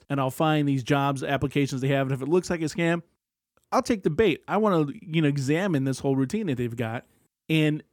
and I'll find these jobs applications they have. And if it looks like a scam, I'll take the bait. I want to, you know, examine this whole routine that they've got. And